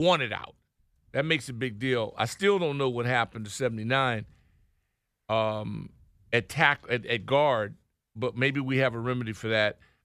out. That makes a big deal. I still don't know what happened to seventy nine Um attack at, at guard. But maybe we have a remedy for that.